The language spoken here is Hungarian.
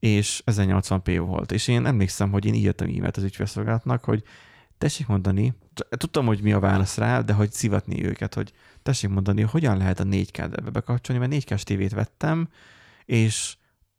és 1080p volt. És én emlékszem, hogy én írtam így, így mailt az ügyfélszolgálatnak, hogy tessék mondani, tudtam, hogy mi a válasz rá, de hogy szivatni őket, hogy tessék mondani, hogyan lehet a 4 k bekapcsolni, mert 4 k tévét vettem, és